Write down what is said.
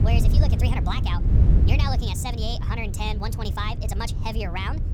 whereas if you look at 300 blackout you're now looking at 78 110 125 it's a much heavier round